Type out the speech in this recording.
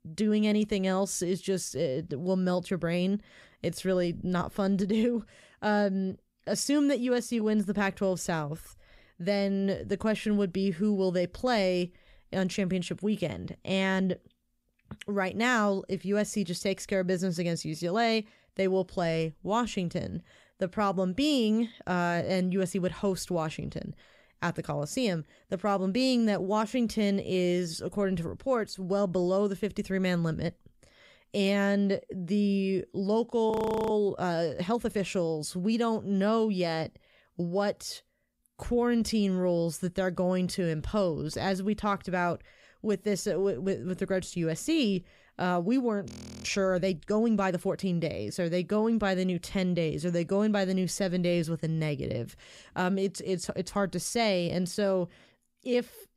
doing anything else is just. It will melt your brain. It's really not fun to do. Um, assume that USC wins the Pac 12 South. Then the question would be who will they play on championship weekend? And right now, if usc just takes care of business against ucla, they will play washington. the problem being, uh, and usc would host washington at the coliseum, the problem being that washington is, according to reports, well below the 53-man limit. and the local uh, health officials, we don't know yet what quarantine rules that they're going to impose. as we talked about, with this, with, with regards to USC, uh, we weren't sure. Are they going by the fourteen days? Are they going by the new ten days? Are they going by the new seven days with a negative? Um, it's it's it's hard to say. And so, if